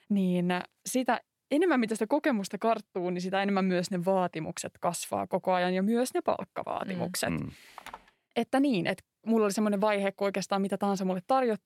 niin sitä enemmän mitä sitä kokemusta kartuu, niin sitä enemmän myös ne vaatimukset kasvaa koko ajan ja myös ne palkkavaatimukset. Mm. Että niin, että mulla oli semmoinen vaihe, kun oikeastaan mitä tahansa mulle